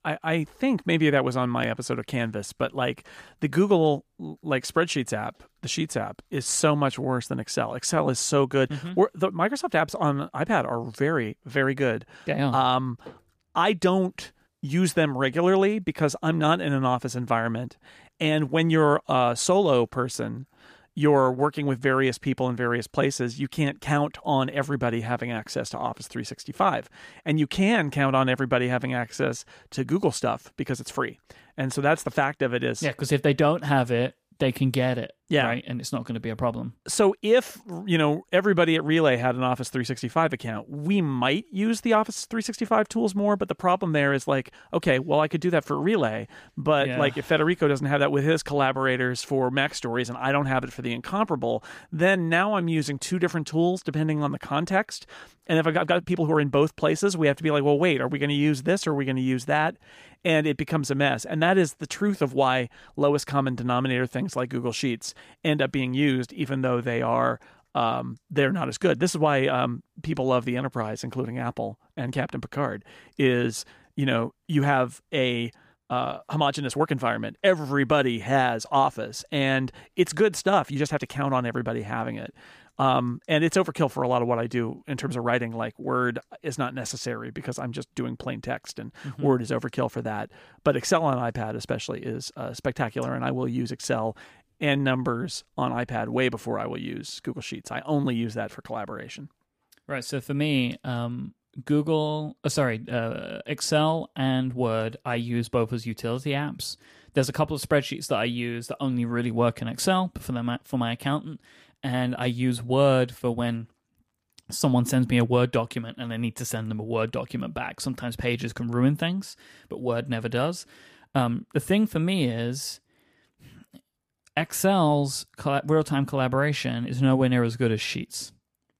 I? I think maybe that was on my episode of Canvas, but like the Google like spreadsheets app, the Sheets app is so much worse than Excel. Excel is so good. Mm-hmm. The Microsoft apps on iPad are very very good. Um, I don't use them regularly because I'm not in an office environment, and when you're a solo person. You're working with various people in various places, you can't count on everybody having access to Office 365. And you can count on everybody having access to Google stuff because it's free. And so that's the fact of it is. Yeah, because if they don't have it, they can get it. Yeah, right? and it's not going to be a problem. So if you know everybody at Relay had an Office 365 account, we might use the Office 365 tools more. But the problem there is like, okay, well I could do that for Relay, but yeah. like if Federico doesn't have that with his collaborators for Mac stories, and I don't have it for the incomparable, then now I'm using two different tools depending on the context. And if I've got people who are in both places, we have to be like, well, wait, are we going to use this? or Are we going to use that? And it becomes a mess. And that is the truth of why lowest common denominator things like Google Sheets end up being used even though they are um, they're not as good this is why um, people love the enterprise including apple and captain picard is you know you have a uh, homogeneous work environment everybody has office and it's good stuff you just have to count on everybody having it um, and it's overkill for a lot of what I do in terms of writing. Like Word is not necessary because I'm just doing plain text, and mm-hmm. Word is overkill for that. But Excel on iPad, especially, is uh, spectacular, and I will use Excel and Numbers on iPad way before I will use Google Sheets. I only use that for collaboration. Right. So for me, um, Google, oh, sorry, uh, Excel and Word, I use both as utility apps. There's a couple of spreadsheets that I use that only really work in Excel but for my for my accountant and i use word for when someone sends me a word document and i need to send them a word document back. sometimes pages can ruin things, but word never does. Um, the thing for me is, excel's real-time collaboration is nowhere near as good as sheets.